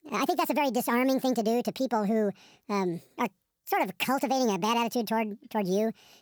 uh, I think that's a very disarming thing to do to people who um, are sort of cultivating a bad attitude toward toward you.